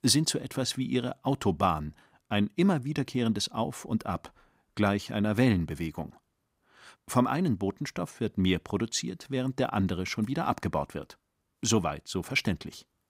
sind so etwas wie ihre Autobahn, ein immer wiederkehrendes Auf und Ab, gleich einer Wellenbewegung. Vom einen Botenstoff wird mehr produziert, während der andere schon wieder abgebaut wird. Soweit so verständlich.